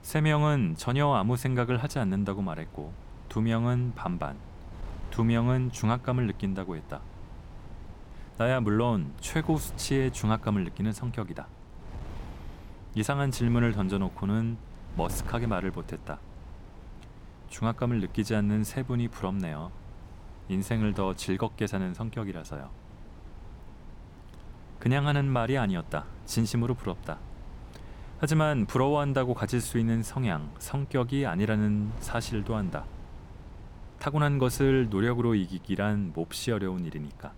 세 명은 전혀 아무 생각을 하지 않는다고 말했고, 두 명은 반반. 두 명은 중압감을 느낀다고 했다. 나야 물론 최고 수치의 중압감을 느끼는 성격이다. 이상한 질문을 던져놓고는 머쓱하게 말을 못했다. 중압감을 느끼지 않는 세 분이 부럽네요. 인생을 더 즐겁게 사는 성격이라서요. 그냥 하는 말이 아니었다. 진심으로 부럽다. 하지만 부러워한다고 가질 수 있는 성향, 성격이 아니라는 사실도 한다. 타고난 것을 노력으로 이기기란 몹시 어려운 일이니까.